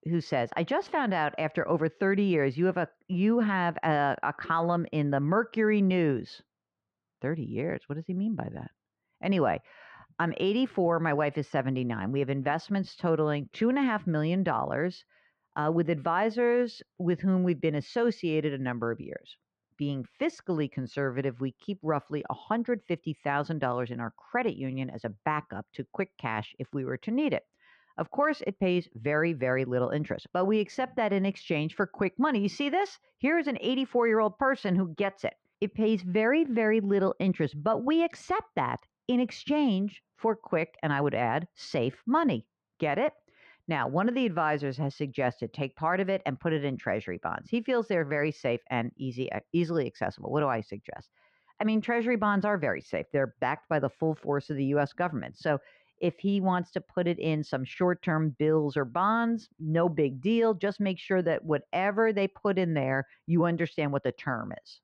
who says, I just found out after over 30 years, you have a, you have a, a column in the Mercury news, 30 years. What does he mean by that? Anyway, I'm 84. My wife is 79. We have investments totaling two and a half million dollars uh, with advisors with whom we've been associated a number of years. Being fiscally conservative, we keep roughly $150,000 in our credit union as a backup to quick cash if we were to need it. Of course, it pays very, very little interest, but we accept that in exchange for quick money. You see this? Here is an 84 year old person who gets it. It pays very, very little interest, but we accept that in exchange for quick and I would add safe money. Get it? Now, one of the advisors has suggested take part of it and put it in treasury bonds. He feels they're very safe and easy, easily accessible. What do I suggest? I mean, treasury bonds are very safe. They're backed by the full force of the US government. So if he wants to put it in some short term bills or bonds, no big deal. Just make sure that whatever they put in there, you understand what the term is.